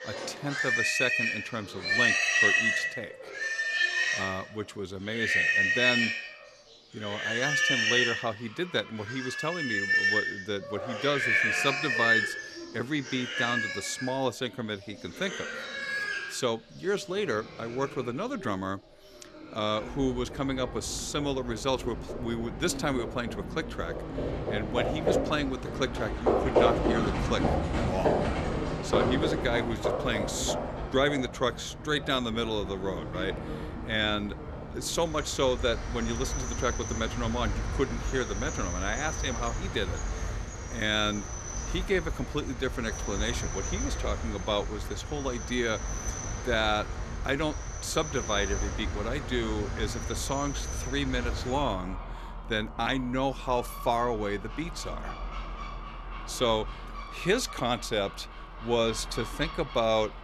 a tenth of a second in terms of length for each take, uh, which was amazing. And then, you know, I asked him later how he did that, and what he was telling me what, that what he does is he subdivides every beat down to the smallest increment he can think of. So years later, I worked with another drummer, uh, who was coming up with similar results. We, we this time we were playing to a click track, and when he was playing with the click track, you could not hear the click at all. So he was a guy who was just playing, driving the truck straight down the middle of the road, right, and so much so that when you listen to the track with the metronome on, you couldn't hear the metronome. And I asked him how he did it, and. He gave a completely different explanation. What he was talking about was this whole idea that I don't subdivide every beat. What I do is if the song's 3 minutes long, then I know how far away the beats are. So, his concept was to think about